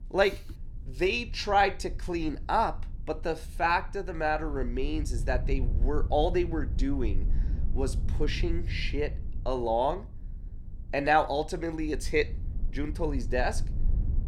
like they tried to clean up, but the fact of the matter remains is that they were all they were doing was pushing shit along. And now ultimately it's hit Juntoli's desk.